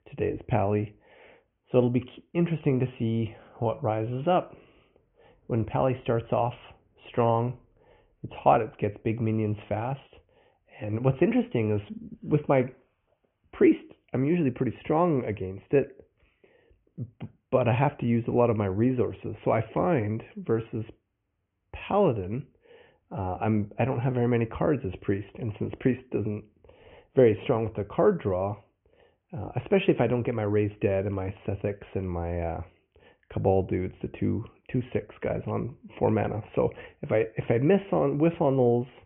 Today is pally, so it'll be interesting to see what rises up. When Pally starts off strong, it's hot. It gets big minions fast. And what's interesting is with my priest, I'm usually pretty strong against it, but I have to use a lot of my resources. So I find versus paladin, uh, I'm I don't have very many cards as priest. And since priest doesn't very strong with the card draw, uh, especially if I don't get my Raise Dead and my Sethix and my uh, Cabal dudes, the two, two six guys on four mana. So, if I, if I miss on whiff on those